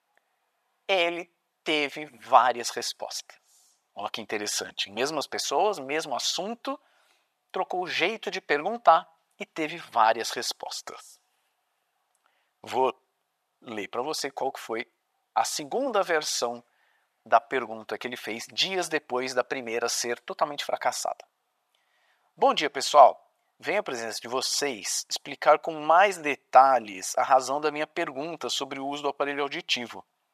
ele teve várias respostas. Olha que interessante. Mesmas pessoas, mesmo assunto, trocou o jeito de perguntar e teve várias respostas. Vou ler para você qual foi. A segunda versão da pergunta que ele fez, dias depois da primeira ser totalmente fracassada. Bom dia, pessoal. Venha à presença de vocês explicar com mais detalhes a razão da minha pergunta sobre o uso do aparelho auditivo.